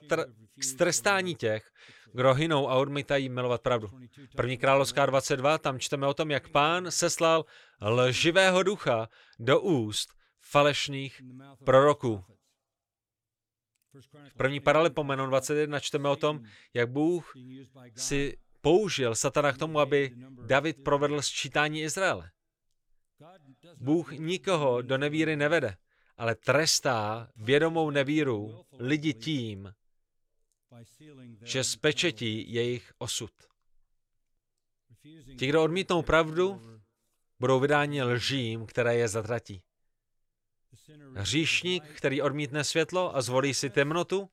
k strestání těch, kdo hynou a odmítají milovat pravdu. První královská 22, tam čteme o tom, jak pán seslal lživého ducha do úst falešných proroků. V první paralel pomeno 21, čteme o tom, jak Bůh si použil Satana k tomu, aby David provedl sčítání Izraele. Bůh nikoho do nevíry nevede, ale trestá vědomou nevíru lidi tím, že spečetí jejich osud. Ti, kdo odmítnou pravdu, budou vydáni lžím, které je zatratí. Hříšník, který odmítne světlo a zvolí si temnotu,